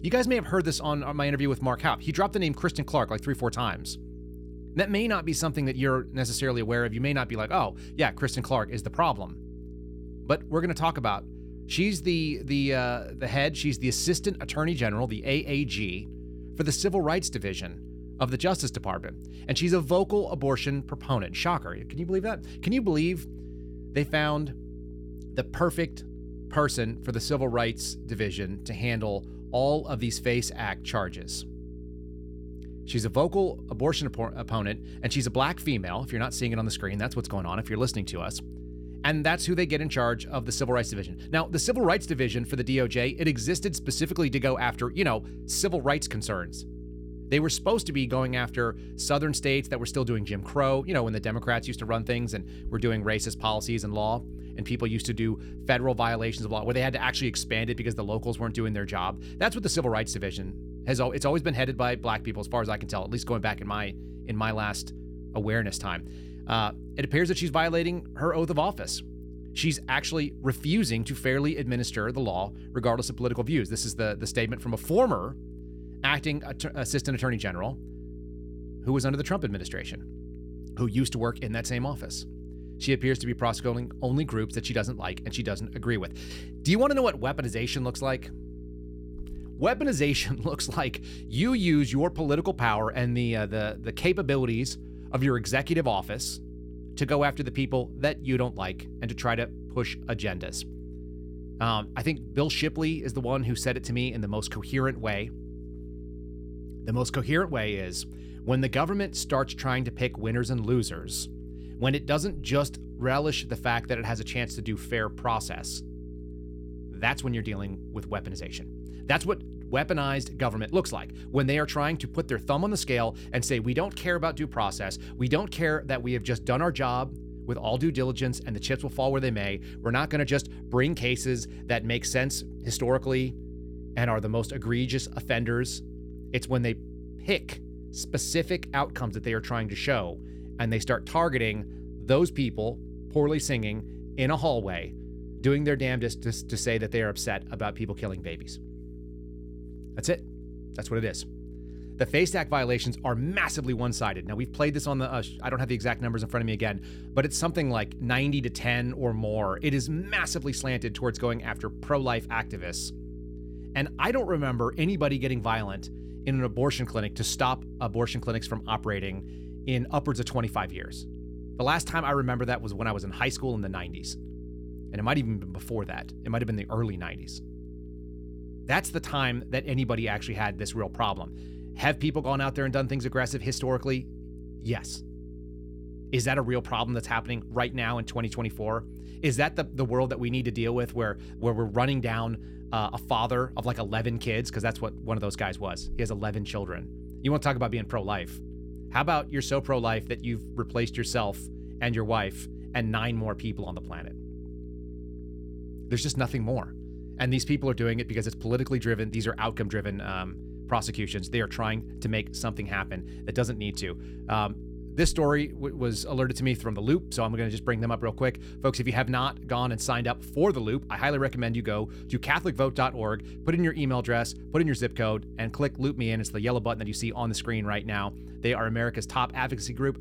You guys may have heard this on, on my interview with Mark Hap. He dropped the name Kristen Clark like 3 4 times. And that may not be something that you're necessarily aware of. You may not be like, "Oh, yeah, Kristen Clark is the problem." But we're going to talk about she's the the uh, the head, she's the assistant attorney general, the AAG for the Civil Rights Division of the Justice Department, and she's a vocal abortion proponent. Shocker. Can you believe that? Can you believe they found the perfect person for the civil rights division to handle all of these face act charges she's a vocal abortion op- opponent and she's a black female if you're not seeing it on the screen that's what's going on if you're listening to us and that's who they get in charge of the civil rights division now the civil rights division for the doj it existed specifically to go after you know civil rights concerns they were supposed to be going after southern states that were still doing jim crow you know when the democrats used to run things and were doing racist policies and law and people used to do federal violations of law where they had to actually expand it because the locals weren't doing their job. That's what the Civil Rights Division has. It's always been headed by black people, as far as I can tell, at least going back in my in my last awareness time. Uh, it appears that she's violating her oath of office. She's actually refusing to fairly administer the law, regardless of political views. This is the, the statement from a former acting assistant attorney general who was under the Trump administration, who used to work in that same office. She appears to be prosecuting only groups that she doesn't like and she doesn't agree with. Do you want to know what weaponization looks like? Weaponization looks like you use your political power and the uh, the the capabilities of your executive office to go after the people that you don't like and to try to push agendas. Um, I think Bill Shipley is the one who said it to me in the most coherent way. The most coherent way is when the government starts trying to pick winners and losers. When it doesn't just relish the fact that it has a chance to do fair process, that's when you're dealing with weaponization. That's what weaponized government looks like. When they are trying to put their thumb on the scale and say, we don't care about due process. We don't care that we have just done our job with all due diligence and the chips will fall where they may. We're not going to just bring cases that make sense historically and are the most egregious offenders. It's when they pick specific outcomes that they are trying to show. And they start targeting those people, poorly singing in a hallway, doing their damnedest to, to say that they are upset about people killing babies. That's it. That's what it is. The FACE Act violations are massively one sided. Now, we've played this on the, uh, I don't have the exact numbers in front of me again, but it's something like 90 to 10 or more. It is massively slanted towards going after pro life activists. And I don't remember anybody getting violent in an abortion clinic to stop abortion clinics from operating in upwards of 25 years the last time i remember that was when i was in high school in the 90s and it might have even have been before that it might have been the early 90s that's the time that anybody actually had this real problem have people gone out there and done things aggressive historically yes is that a real problem that's happening right now in 2024 is that the the world that we need to deal with where where we're running down uh, a father of like 11 kids cuz that's what one of those guys was he has 11 children you want to talk about being pro life how about you're so pro life that you've replaced yourself and your wife and nine more people on the planet. There's just nothing more. And these people are doing it because it's politically driven. These are outcome driven um prosecutions. They are trying to make something happen that doesn't need to. Um this story w- was alerted to me from The Loop, so I'm going to just bring them up real quick. Folks, if you have not gone and signed up for The Loop, I highly recommend you go to CatholicVote.org, put in your email address, put in your zip code, and click Loop Me In. It's the yellow button that you see on the screen right now. They are America's top advocacy group